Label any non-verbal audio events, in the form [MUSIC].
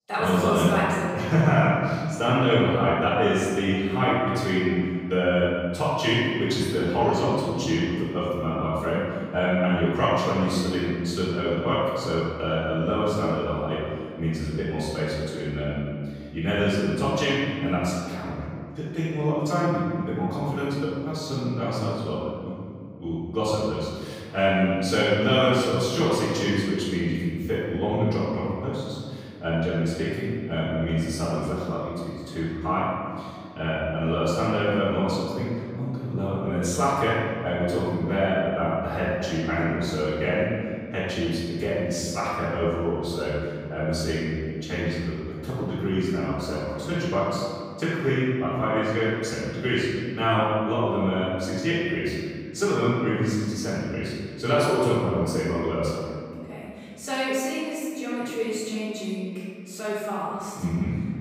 That was I a was false klaxon. [LAUGHS] standover height. That is the height between the top tube, which is the horizontal tube of the of the mountain bike frame, um, and your crotch when you're stood stood over the bike. So uh, a lower standover height means there's a bit more space between um, your nethers and the top tube, and that's kind of Good thing a lot of the time, a bit more confidence, but has some downsides as well. But we'll gloss over those. Um So lower, sort of shorter seat tubes, which means you can fit longer drop dropper posts. um, Generally speaking, um, and means the saddle is less likely to be too high, uh, and a lower standover and all that sort of thing. Longer, lower, and then slacker. Uh, we're talking there about the head tube angle. So again. Head tubes are getting slacker overall. So um, we're seeing changes of a, a couple of degrees now, say, on cross country bikes. Typically, like five years ago, 70 degrees. Now, a lot of them are 68 degrees. Some of them are even 67 degrees. So that's what we're talking about when we say longer, lower slacker. Okay. So, seeing as geometry is changing so fast, mm-hmm.